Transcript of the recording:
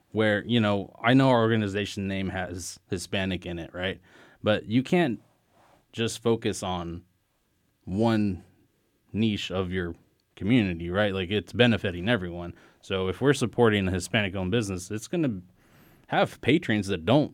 where you know. I know our organization name has Hispanic in it, right? But you can't just focus on one niche of your community, right? Like, it's benefiting everyone. So if we're supporting a Hispanic-owned business, it's gonna have patrons that don't